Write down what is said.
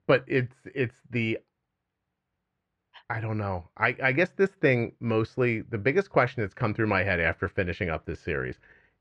but it's, it's the, I don't know. I, I guess this thing mostly, the biggest question that's come through my head after finishing up this series